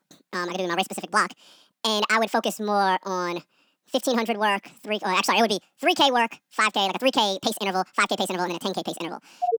Um, I could do my race specific block, and I would focus more on 1500 work, three, or actually, sorry, it would be 3K work, 5K, like a 3K pace interval, 5K pace interval, and then a 10K pace interval.